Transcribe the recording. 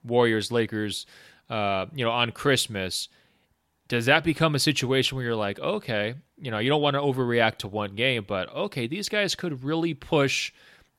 warriors lakers uh, you know on christmas does that become a situation where you're like okay you know you don't want to overreact to one game but okay these guys could really push